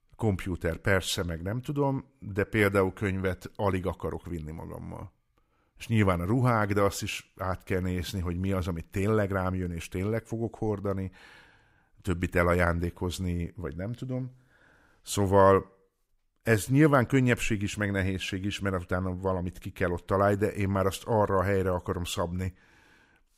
Kompjúter, persze, meg nem tudom, de például könyvet alig akarok vinni magammal. És nyilván a ruhák, de azt is át kell nézni, hogy mi az, amit tényleg rám jön, és tényleg fogok hordani, többit elajándékozni, vagy nem tudom. Szóval ez nyilván könnyebbség is, meg nehézség is, mert utána valamit ki kell ott találni, de én már azt arra a helyre akarom szabni.